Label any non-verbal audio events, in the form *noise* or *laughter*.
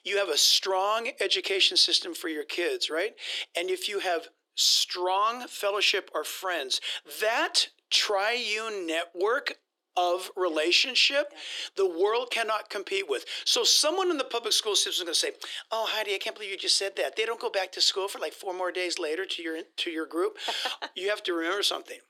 you have a strong education system for your kids, right? And if you have strong fellowship or friends, that Triune network of relationship, the world cannot compete with. So, someone in the public school system is going to say, "Oh, Heidi, I can't believe you just said that." They don't go back to school for like four more days later to your to your group. *laughs* you have to remember something.